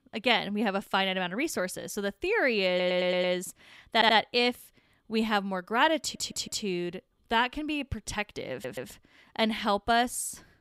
again we have a finite amount of resources so the theory is that if we have more gratitude that can be protective and help us